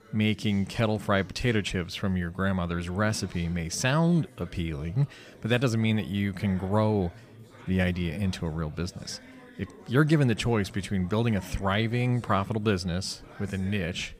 Making kettle fried potato chips from your grandmother's recipe may sound appealing, but that doesn't mean that you can grow the idea into a real business. If you're given the choice between building a thriving, profitable business with a niche